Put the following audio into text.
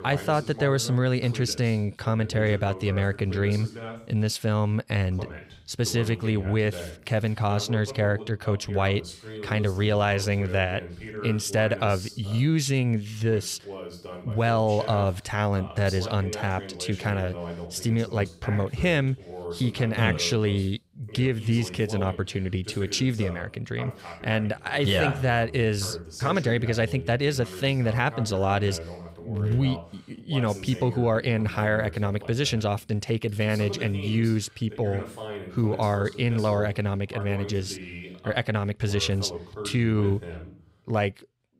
I thought that there was some really interesting commentary about the American dream in this film and specifically with Kevin Costner's character Coach White kind of realizing that instead of using this well of talent that is untapped to kind of stimulate like promote him he can mm. actually give these kids an opportunity to achieve the American dream and I yeah. think that is commentary because I think that is a thing that happens a lot is we, you know, people who are in higher economic positions often take advantage and use people who are in lower economic advantages or economic positions to like,